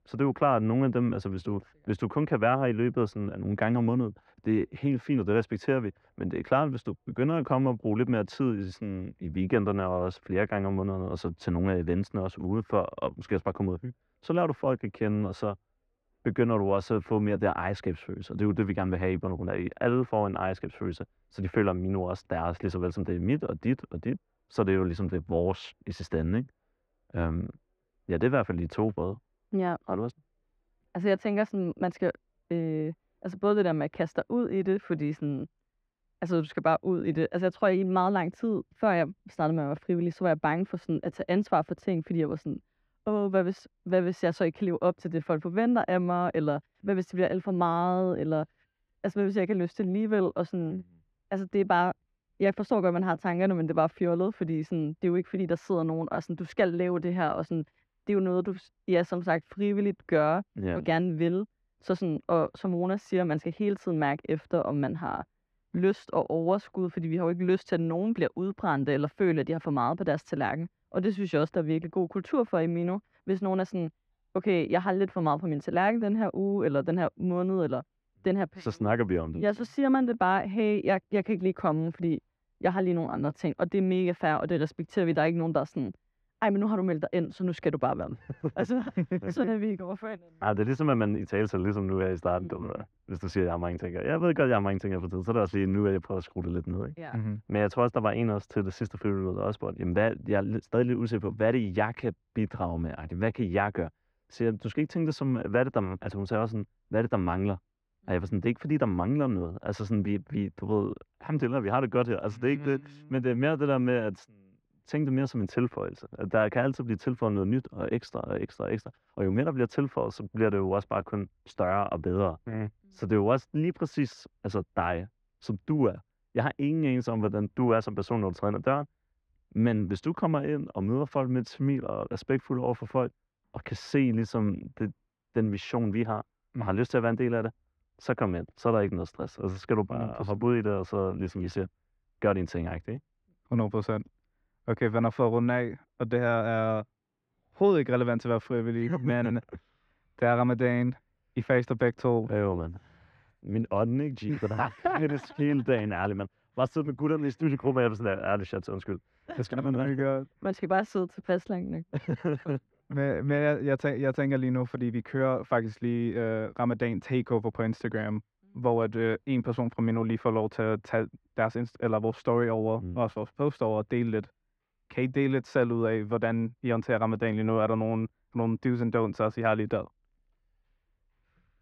Så det er jo klart, at nogle af dem, altså hvis du, hvis du kun kan være her i løbet af nogle gange om måneden, det er helt fint, og det respekterer vi. Men det er klart, at hvis du begynder at komme og bruge lidt mere tid i, sådan, i weekenderne, og også flere gange om måneden, og så til nogle af eventsene også ude for, og måske også bare komme ud og hy så lærer du folk at kende, og så begynder du også at få mere der ejerskabsfølelse. Og det er jo det, vi gerne vil have i nogle af. Alle får en ejerskabsfølelse, så de føler min ord også deres, lige så vel som det er mit og dit og dit. Så det er jo ligesom det vores i sidste ende, um, Ja, det er i hvert fald lige to både. Ja. Har du også? Altså jeg tænker sådan, man skal... Øh, altså både det der med at kaste ud i det, fordi sådan... Altså, du skal bare ud i det. Altså, jeg tror, at i meget lang tid, før jeg startede med at være frivillig, så var jeg bange for sådan at tage ansvar for ting, fordi jeg var sådan, og oh, hvad, hvis, hvad hvis jeg så ikke kan leve op til det, folk forventer af mig, eller hvad hvis det bliver alt for meget, eller altså, hvad hvis jeg ikke har lyst til alligevel, og sådan, altså det alligevel, jeg forstår godt, at man har tankerne, men det er bare fjollet, fordi sådan, det er jo ikke, fordi der sidder nogen, og sådan, du skal lave det her, og sådan, det er jo noget, du, ja, som sagt, frivilligt gør, yeah. og gerne vil, så sådan, og som Mona siger, man skal hele tiden mærke efter, om man har lyst og overskud, fordi vi har jo ikke lyst til, at nogen bliver udbrændt eller føler, at de har for meget på deres tallerken. Og det synes jeg også, der er virkelig god kultur for i Mino. Hvis nogen er sådan, okay, jeg har lidt for meget på min tallerken den her uge, eller den her måned, eller den her... Penge. Så snakker vi om det. Ja, så siger man det bare, hey, jeg, jeg kan ikke lige komme, fordi jeg har lige nogle andre ting. Og det er mega fair, og det respekterer vi. Der er ikke nogen, der er sådan... Ej, men nu har du meldt dig ind, så nu skal du bare være med. altså, sådan er vi ikke går foran. det er ligesom, at man i tale sig, ligesom nu er i starten. Mm-hmm. Du, hvis du siger, at jeg har mange ting, jeg ved godt, at jeg har mange ting, at fortælle, så er det også lige, at nu er jeg prøver at skrue det lidt ned. Ikke? Yeah. Mm-hmm. Men jeg tror også, der var en også til det sidste følge, der også spurgte, at, jamen, hvad, jeg er stadig lidt usikker på, hvad er det jeg kan bidrage med? Ej, hvad kan jeg gøre? Så jeg, du skal ikke tænke det som, hvad er det der, altså, hun også sådan, hvad det, der mangler? Og jeg var sådan, at det er ikke fordi, der mangler noget. Altså sådan, vi, vi du ved, ham deler, vi har det godt her. Altså det er ikke mm-hmm. det, men det er mere det der med, at tænk det mere som en tilføjelse. At der kan altid blive tilføjet noget nyt og ekstra og ekstra og ekstra. Og jo mere der bliver tilføjet, så bliver det jo også bare kun større og bedre. Mm. Så det er jo også lige præcis altså dig, som du er. Jeg har ingen anelse om, hvordan du er som person, når du træner døren. Men hvis du kommer ind og møder folk med et smil og respektfulde over for folk, og kan se ligesom det, den vision, vi har, og har lyst til at være en del af det, så kom ind. Så er der ikke noget stress. Og så skal du bare 100%. hoppe ud i det, og så ligesom vi siger, gør dine ting, rigtigt. 100 procent. Okay, venner for at runde af, og det her er hovedet ikke relevant til at være frivillig, men det er ramadan. I og begge to. Ja, jo, man. Min ånden, ikke, Jeep? Det er det hele dagen, ærligt, man. Bare sidde med gutterne i studiegruppen, og jeg er sådan, ærlig shots, undskyld. Det skal man ikke gøre. Man skal bare sidde til pladslængen, ikke? men, men jeg, jeg, tænker, jeg, tænker lige nu, fordi vi kører faktisk lige uh, Ramadan Takeover på Instagram, hvor at, uh, en person fra min lige får lov til at tage deres inst- eller vores story over, og mm. også vores post over og dele lidt. Kan I dele lidt selv ud af, hvordan I håndterer Ramadan lige nu? Er der nogle nogen do's and don'ts også, I har lige der?